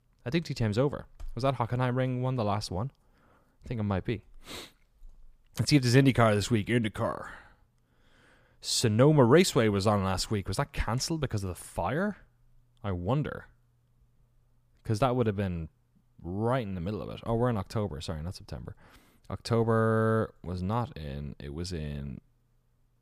I think DTM's over. Was that Hockenheim Ring one, the last one? I think it might be. Let's see if there's IndyCar this week. IndyCar. Sonoma Raceway was on last week. Was that cancelled because of the fire? I wonder. Cause that would have been right in the middle of it. Oh, we're in October. Sorry, not September. October was not in. It was in.